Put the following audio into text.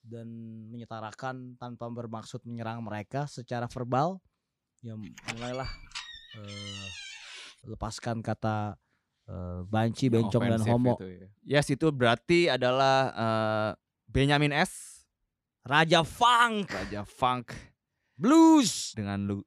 dan menyetarakan tanpa bermaksud menyerang mereka secara verbal ya mulailah eh uh, lepaskan kata uh, banci bencong dan homo. Itu, ya. Yes, itu berarti adalah uh, Benjamin S Raja Funk Raja Funk Blues dengan l-